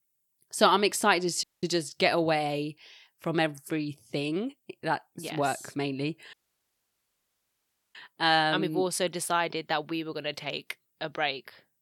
yep. So I'm excited to just get away from everything that yes. work mainly. Um, and we've also decided that we were going to take a break